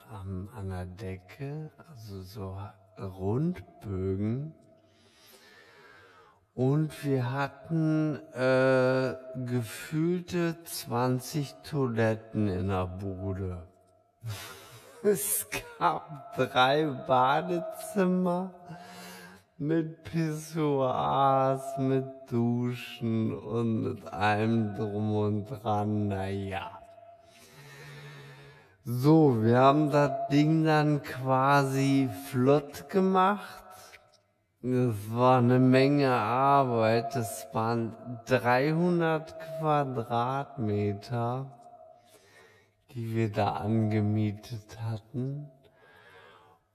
um, an der Decke, also so Rundbögen. Und wir hatten äh, gefühlte 20 Toiletten in der Bude. es gab drei Badezimmer mit Pissoirs, mit Duschen und mit allem drum und dran, naja. So, wir haben das Ding dann quasi flott gemacht. Das war eine Menge Arbeit. Das waren 300 Quadratmeter, die wir da angemietet hatten.